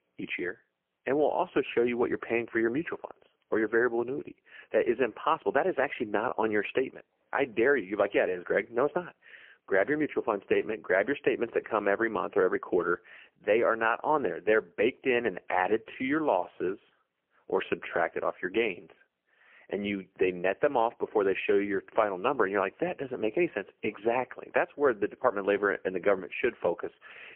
each year. And we'll also show you what you're paying for your mutual funds or your variable annuity. That is impossible. That is actually not on your statement. I dare you. You're like, yeah, it is, Greg. No, it's not. Grab your mutual fund statement, grab your statements that come every month or every quarter. They are not on there, they're baked in and added to your losses or subtracted off your gains. And you they net them off before they show you your final number. And you're like, that doesn't make any sense. Exactly. That's where the Department of Labor and the government should focus